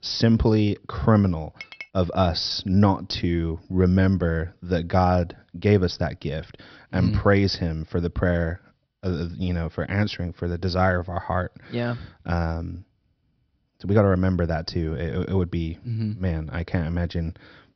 simply criminal of us not to remember that god gave us that gift mm-hmm. and praise him for the prayer of, you know for answering for the desire of our heart yeah um so We got to remember that too. It, it would be, mm-hmm. man. I can't imagine